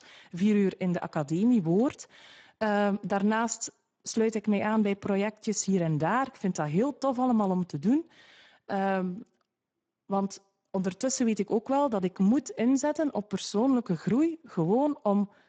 vier uur in de academie, woord. Daarnaast sluit ik mij aan bij projectjes hier en daar. Ik vind dat heel tof allemaal om te doen. Want ondertussen weet ik ook wel dat ik moet inzetten op persoonlijke groei, gewoon om...